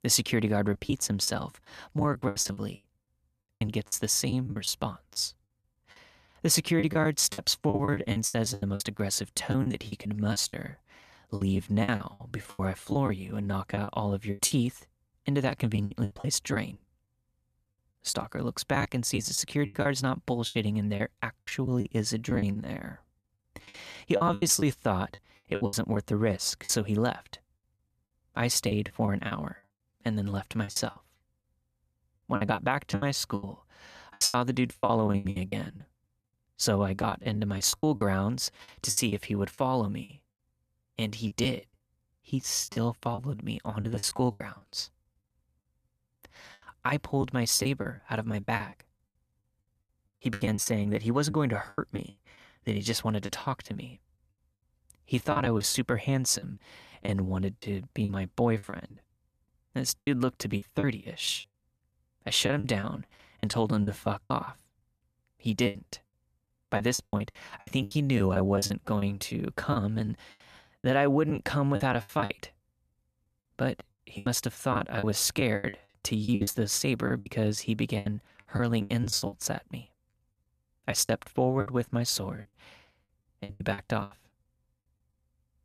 The security guard repeats himself more aggressively and gets the same response. The security guard steps forward and says in the most aggressive tone that he can muster, leave now before I floor you and knock out all of your teeth into that conveniently placed drain. Stalker looks back and sees the security guard's not bullshitting and there actually is a drain there. He obviously thought it wasn't worth the risk, so he left. I stayed for an hour. And then left myself. When I got back to my school, I saw the dude following me again. So I got into my school grounds to see if he would follow me. And he did. He still followed me onto the school grounds. I pulled my saber out of my bag. He began saying that he wasn't going to hurt me, that he just wanted to talk to me. He thought I was super handsome and wanted to be my boyfriend. This dude looked to be 30 ish. I shut him down and told him to fuck off. He didn't. By this point, I think he knew I wasn't going to come and that I wouldn't come without a fight. But he must have thought I was scared to use the saber because he began hurling insults at me. I stepped forward with my sword and he backed off.